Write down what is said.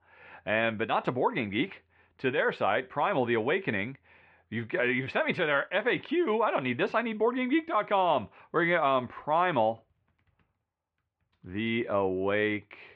and but not to BoardGameGeek to their site, Primal: The Awakening. You've you've sent me to their FAQ. I don't need this. I need BoardGameGeek.com. We're going um, Primal." The